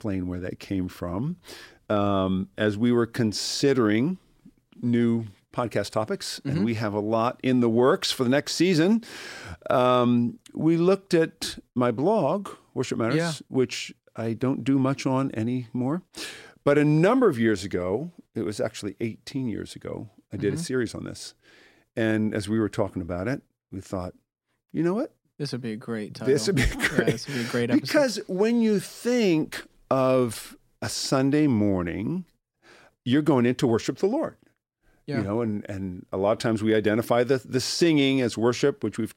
where that came from um, as we were considering new Podcast topics, and mm-hmm. we have a lot in the works for the next season. Um, we looked at my blog, Worship Matters, yeah. which I don't do much on anymore. But a number of years ago, it was actually 18 years ago, I did mm-hmm. a series on this. And as we were talking about it, we thought, you know what? This would be a great time. This, yeah, this would be a great episode. Because when you think of a Sunday morning, you're going in to worship the Lord you know and and a lot of times we identify the the singing as worship which we've